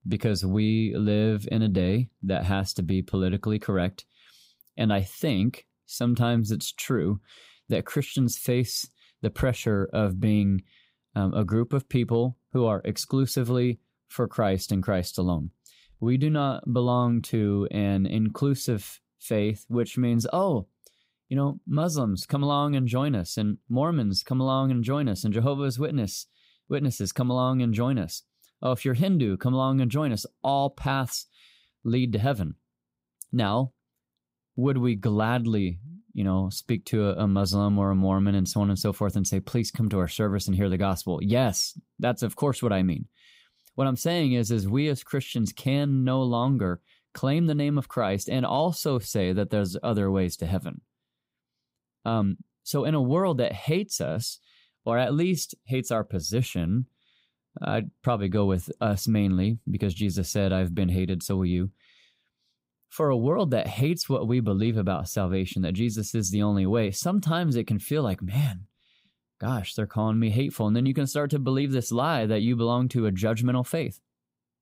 because we live in a day that has to be politically correct and i think sometimes it's true that christians face the pressure of being um, a group of people who are exclusively for christ and christ alone we do not belong to an inclusive faith, which means, oh, you know, Muslims come along and join us, and Mormons come along and join us, and Jehovah's Witness witnesses, come along and join us. Oh, if you're Hindu, come along and join us. All paths lead to heaven. Now, would we gladly, you know, speak to a Muslim or a Mormon and so on and so forth and say, please come to our service and hear the gospel. Yes, that's of course what I mean. What I'm saying is is we as Christians can no longer Claim the name of Christ and also say that there's other ways to heaven. Um, so, in a world that hates us, or at least hates our position, I'd probably go with us mainly because Jesus said, I've been hated, so will you. For a world that hates what we believe about salvation, that Jesus is the only way, sometimes it can feel like, man, gosh, they're calling me hateful. And then you can start to believe this lie that you belong to a judgmental faith.